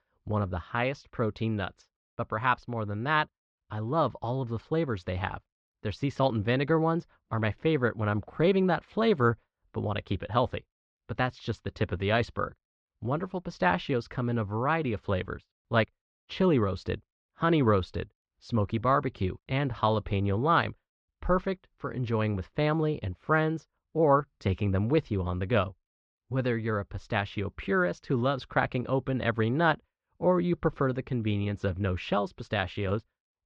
one of the highest protein nuts. But perhaps more than that, I love all of the flavors they have. Their sea salt and vinegar ones are my favorite when I'm craving that flavor, but want to keep it healthy. But that's just the tip of the iceberg. Wonderful pistachios come in a variety of flavors. Like chili roasted, honey roasted, smoky barbecue, and jalapeno lime, perfect for enjoying with family and friends or taking them with you on the go. Whether you're a pistachio purist who loves cracking open every nut or you prefer the convenience of no shells pistachios,